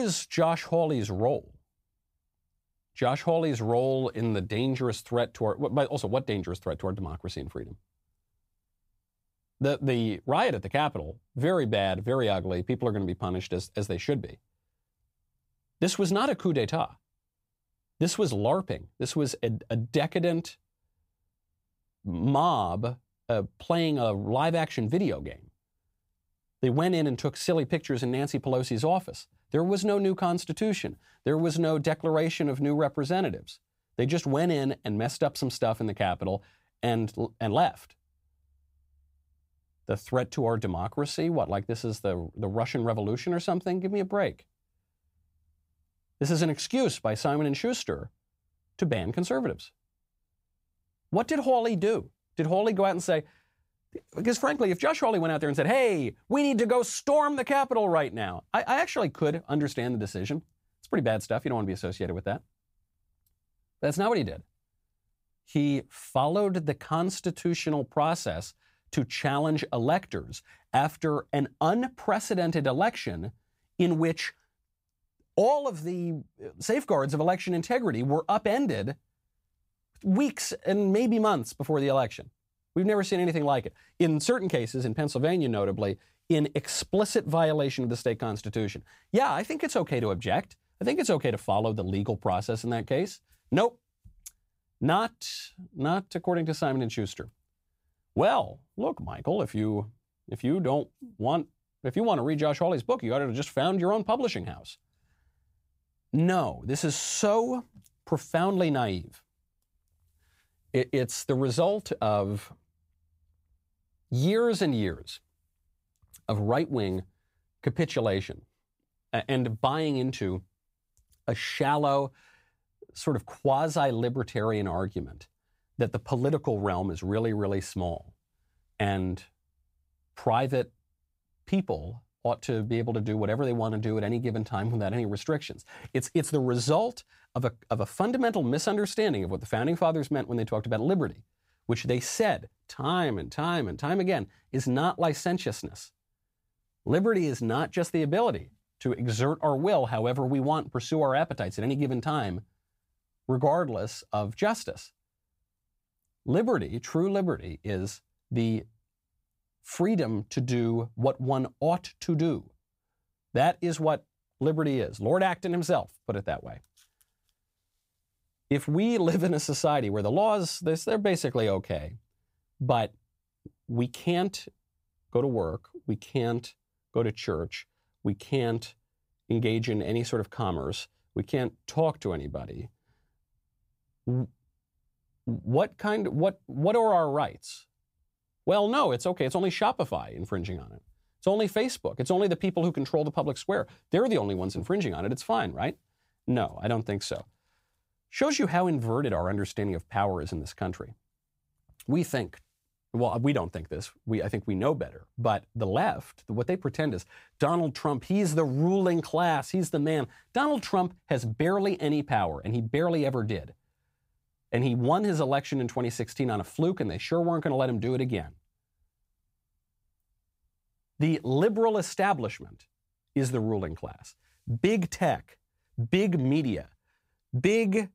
Josh Hawley's role? Josh Hawley's role in the dangerous threat toward also what dangerous threat toward democracy and freedom? The, the riot at the Capitol, very bad, very ugly. people are going to be punished as, as they should be. This was not a coup d'etat. This was larping. This was a, a decadent mob uh, playing a live-action video game. They went in and took silly pictures in Nancy Pelosi's office. There was no new constitution. There was no declaration of new representatives. They just went in and messed up some stuff in the Capitol and, and left. The threat to our democracy? What, like this is the, the Russian Revolution or something? Give me a break. This is an excuse by Simon and Schuster to ban conservatives. What did Hawley do? Did Hawley go out and say, because, frankly, if Josh Hawley went out there and said, Hey, we need to go storm the Capitol right now, I, I actually could understand the decision. It's pretty bad stuff. You don't want to be associated with that. That's not what he did. He followed the constitutional process to challenge electors after an unprecedented election in which all of the safeguards of election integrity were upended weeks and maybe months before the election. We've never seen anything like it. In certain cases, in Pennsylvania, notably, in explicit violation of the state constitution. Yeah, I think it's okay to object. I think it's okay to follow the legal process in that case. Nope, not not according to Simon and Schuster. Well, look, Michael, if you if you don't want if you want to read Josh Hawley's book, you ought to have just found your own publishing house. No, this is so profoundly naive. It, it's the result of. Years and years of right wing capitulation and buying into a shallow, sort of quasi libertarian argument that the political realm is really, really small and private people ought to be able to do whatever they want to do at any given time without any restrictions. It's, it's the result of a, of a fundamental misunderstanding of what the founding fathers meant when they talked about liberty. Which they said time and time and time again is not licentiousness. Liberty is not just the ability to exert our will however we want, pursue our appetites at any given time, regardless of justice. Liberty, true liberty, is the freedom to do what one ought to do. That is what liberty is. Lord Acton himself put it that way. If we live in a society where the laws this they're basically okay, but we can't go to work, we can't go to church, we can't engage in any sort of commerce, we can't talk to anybody. what kind what, what are our rights? Well, no, it's okay. It's only Shopify infringing on it. It's only Facebook. It's only the people who control the public square. They're the only ones infringing on it. It's fine, right? No, I don't think so shows you how inverted our understanding of power is in this country. We think well we don't think this. We I think we know better. But the left, the, what they pretend is Donald Trump, he's the ruling class, he's the man. Donald Trump has barely any power and he barely ever did. And he won his election in 2016 on a fluke and they sure weren't going to let him do it again. The liberal establishment is the ruling class. Big tech, big media, big